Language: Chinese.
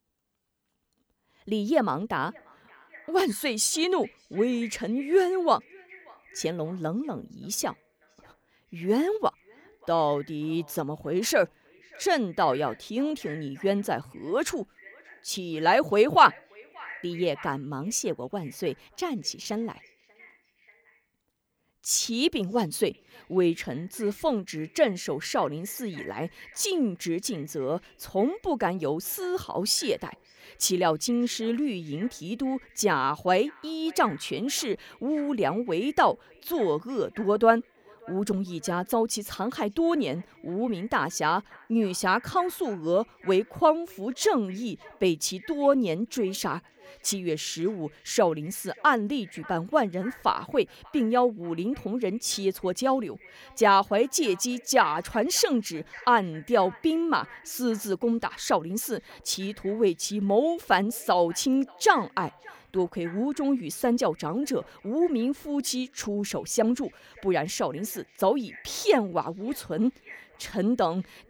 李烨忙答：“万岁息怒，微臣冤枉。”乾隆冷冷一笑：“冤枉？到底怎么回事？朕倒要听听你冤在何处。”起来回话。李烨赶忙谢过万岁，站起身来：“启禀万岁，微臣自奉旨镇守少林寺以来，尽职尽责，从不敢有丝毫懈怠。”岂料京师绿营提督贾怀依仗权势，污良为盗，作恶多端。吴忠一家遭其残害多年，无名大侠女侠康素娥为匡扶正义，被其多年追杀。七月十五，少林寺暗例举办万人法会，并邀武林同仁切磋交流。贾怀借机假传圣旨，暗调兵马，私自攻打少林寺，企图为其谋反扫清障碍。多亏吴中与三教长者无名夫妻出手相助，不然少林寺早已片瓦无存。臣等